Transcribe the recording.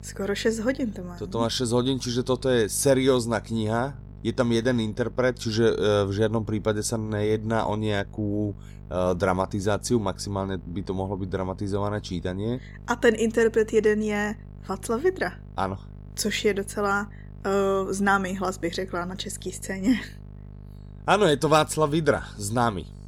Skoro 6 hodin to má. Toto má 6 hodin, čiže toto je seriózna kniha, je tam jeden interpret, čiže v žádném případě se nejedná o nějakou... Dramatizaci, maximálně by to mohlo být dramatizované čítaně. A ten interpret jeden je Václav Vidra. Ano. Což je docela uh, známý hlas, bych řekla, na české scéně. Ano, je to Václav Vidra. Známý.